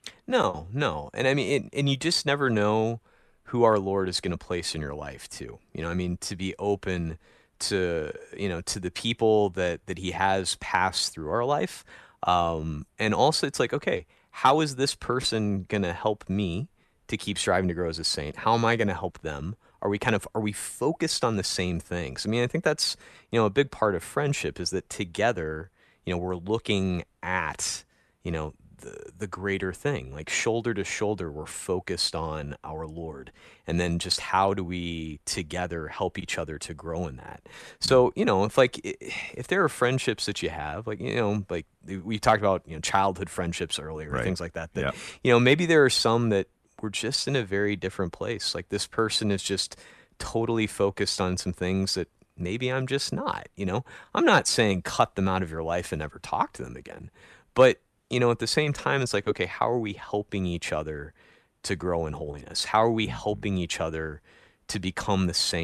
No, no. And I mean, it, and you just never know who our Lord is going to place in your life, too. You know, I mean, to be open to you know to the people that that He has passed through our life, um, and also it's like, okay, how is this person going to help me to keep striving to grow as a saint? How am I going to help them? Are we kind of are we focused on the same things? I mean, I think that's you know a big part of friendship is that together you know we're looking at you know the the greater thing, like shoulder to shoulder, we're focused on our Lord, and then just how do we together help each other to grow in that? So you know, if like if there are friendships that you have, like you know, like we talked about you know childhood friendships earlier, right. things like that, that yeah. you know maybe there are some that. We're just in a very different place. Like, this person is just totally focused on some things that maybe I'm just not. You know, I'm not saying cut them out of your life and never talk to them again. But, you know, at the same time, it's like, okay, how are we helping each other to grow in holiness? How are we helping each other to become the